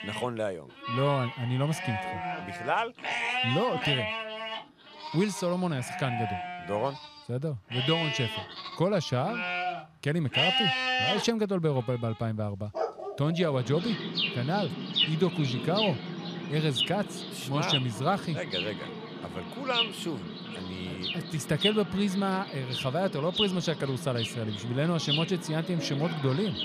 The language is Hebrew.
נכון להיום. לא, אני, אני לא מסכים איתך. בכלל? לא, תראה. וויל סולומון היה שחקן גדול. דורון? בסדר? ודורון שפר. כל השאר? קלי מקארתי? לא היה שם גדול באירופה ב-2004. טונג'י הוואג'ובי? כנ"ל. עידו קוז'יקארו? ארז כץ? משה מזרחי? רגע, רגע. אבל כולם, שוב, אני... אז, אז תסתכל בפריזמה רחבה יותר, לא פריזמה של הכדורסל הישראלי. בשבילנו, השמות שציינתי הם שמות גדולים.